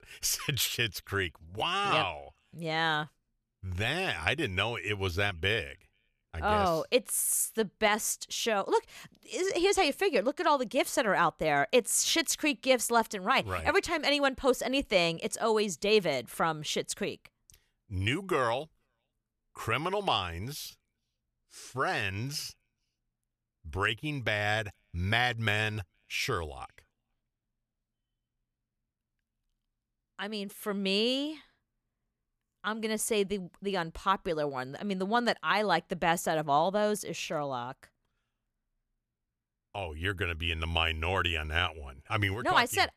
44% said Shits Creek. Wow. Yep. Yeah. That I didn't know it was that big. I Oh, guess. it's the best show. Look, is, here's how you figure look at all the gifts that are out there. It's Schitt's Creek gifts left and right. right. Every time anyone posts anything, it's always David from Schitt's Creek. New Girl, Criminal Minds, Friends, Breaking Bad, Mad Men, Sherlock. I mean, for me. I'm gonna say the the unpopular one. I mean, the one that I like the best out of all those is Sherlock. Oh, you're gonna be in the minority on that one. I mean, we're no. I said